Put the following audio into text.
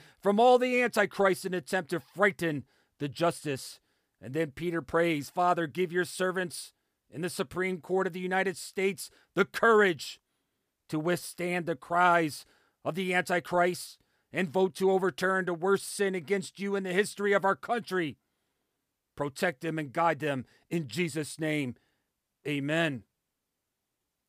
from all the antichrist in an attempt to frighten the justice and then peter prays father give your servants in the supreme court of the united states the courage to withstand the cries of the antichrist. And vote to overturn the worst sin against you in the history of our country. Protect them and guide them in Jesus' name. Amen.